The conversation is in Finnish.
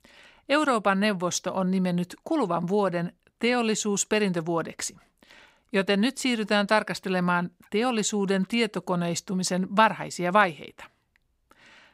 Euroopan neuvosto on nimennyt kuluvan vuoden teollisuus perintövuodeksi. Joten nyt siirrytään tarkastelemaan teollisuuden tietokoneistumisen varhaisia vaiheita.